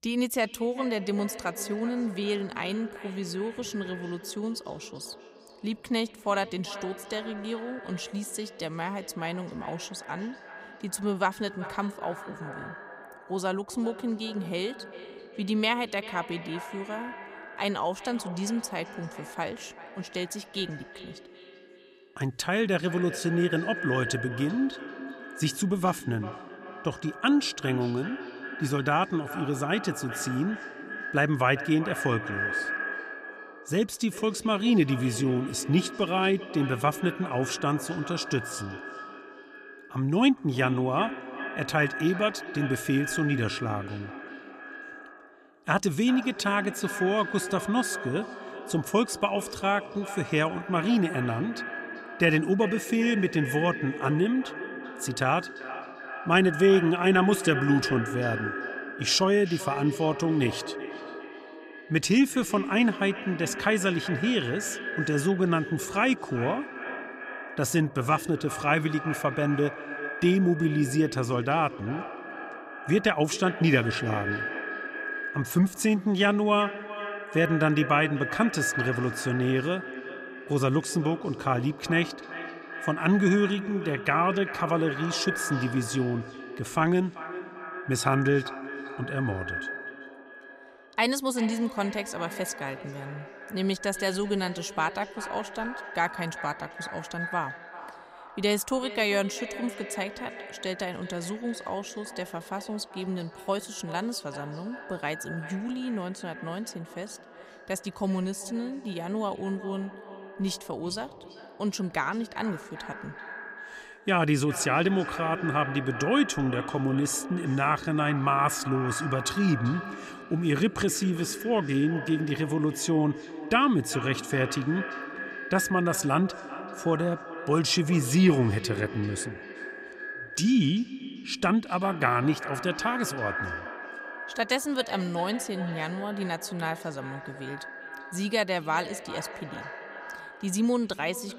Die Initiatoren der Demonstrationen wählen einen provisorischen Revolutionsausschuss. Liebknecht fordert den Sturz der Regierung und schließt sich der Mehrheitsmeinung im Ausschuss an, die zum bewaffneten Kampf aufrufen will. Rosa Luxemburg hingegen hält, wie die Mehrheit der KPD-Führer, einen Aufstand zu diesem Zeitpunkt für falsch und stellt sich gegen Liebknecht. Ein Teil der revolutionären Obleute beginnt, sich zu bewaffnen. Doch die Anstrengungen, die Soldaten auf ihre Seite zu ziehen, bleiben weitgehend erfolglos. Selbst die Volksmarinedivision ist nicht bereit, den bewaffneten Aufstand zu unterstützen. Am 9. Januar erteilt Ebert den Befehl zur Niederschlagung. Er hatte wenige Tage zuvor Gustav Noske zum Volksbeauftragten für Heer und Marine ernannt der den oberbefehl mit den worten annimmt zitat meinetwegen einer muss der bluthund werden ich scheue die verantwortung nicht mit hilfe von einheiten des kaiserlichen heeres und der sogenannten freikorps das sind bewaffnete freiwilligenverbände demobilisierter soldaten wird der aufstand niedergeschlagen am 15. januar werden dann die beiden bekanntesten revolutionäre Rosa Luxemburg und Karl Liebknecht von Angehörigen der Garde-Kavallerie-Schützendivision gefangen, misshandelt und ermordet. Eines muss in diesem Kontext aber festgehalten werden, nämlich dass der sogenannte Spartakusausstand gar kein Spartakus-Aufstand war. Wie der Historiker Jörn Schüttrumpf gezeigt hat, stellte ein Untersuchungsausschuss der verfassungsgebenden preußischen Landesversammlung bereits im Juli 1919 fest, dass die Kommunistinnen die Januar-Unruhen nicht verursacht und schon gar nicht angeführt hatten. Ja, die Sozialdemokraten haben die Bedeutung der Kommunisten im Nachhinein maßlos übertrieben, um ihr repressives Vorgehen gegen die Revolution damit zu rechtfertigen, dass man das Land vor der Bolschewisierung hätte retten müssen. Die stand aber gar nicht auf der Tagesordnung. Stattdessen wird am 19. Januar die Nationalversammlung gewählt. Sieger der Wahl ist die SPD. Die